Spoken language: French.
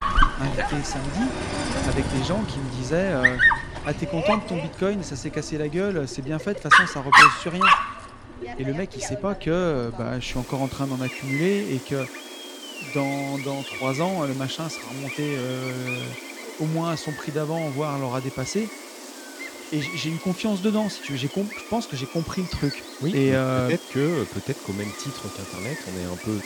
invité samedi avec des gens qui me disaient euh, Ah, t'es content de ton bitcoin, ça s'est cassé la gueule, c'est bien fait, de toute façon, ça ne repose sur rien Et le mec, il ne sait pas que bah, je suis encore en train d'en accumuler et que dans, dans trois ans, le machin sera remonté. Euh, au moins à son prix d'avant voire l'aura dépassé et j'ai une confiance dedans si tu veux. j'ai com- je pense que j'ai compris le truc oui et euh... peut-être que peut-être qu'au même titre qu'internet on est un peu